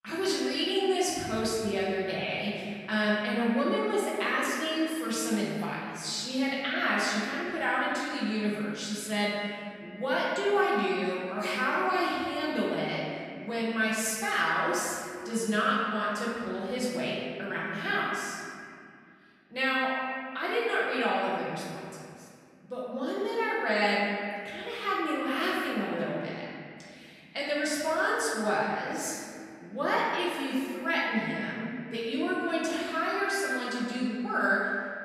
I was reading this post the other day um, and a woman was asking for some advice. She had asked, she kind of put out into the universe, she said, what do I do, or how do I handle it when my spouse does not want to pull his weight around the house? Now, I did not read all of the responses, but one that I read kind of had me laughing a little bit. And the response was What if you threaten him that you are going to hire someone to do the work?